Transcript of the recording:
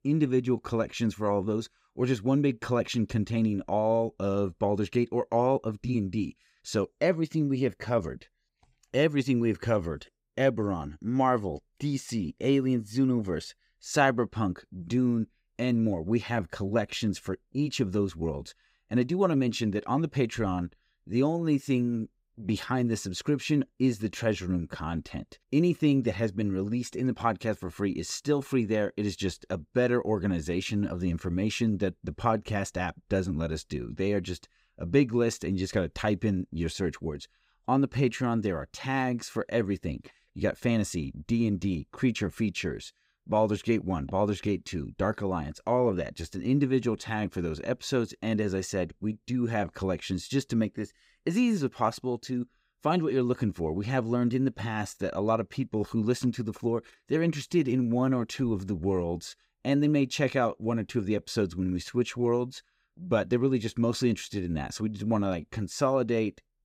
individual collections for all of those, or just one big collection containing all of Baldur's Gate or all of D&D. So everything we have covered, everything we have covered, Eberron, Marvel, DC, Aliens, Zooniverse, Cyberpunk, Dune, and more. We have collections for each of those worlds. And I do want to mention that on the Patreon, the only thing... Behind the subscription is the treasure room content. Anything that has been released in the podcast for free is still free there. It is just a better organization of the information that the podcast app doesn't let us do. They are just a big list, and you just got to type in your search words. On the Patreon, there are tags for everything you got fantasy, DD, creature features. Baldur's Gate 1, Baldur's Gate 2, Dark Alliance, all of that. Just an individual tag for those episodes. And as I said, we do have collections just to make this as easy as possible to find what you're looking for. We have learned in the past that a lot of people who listen to the floor, they're interested in one or two of the worlds. And they may check out one or two of the episodes when we switch worlds, but they're really just mostly interested in that. So we just want to like consolidate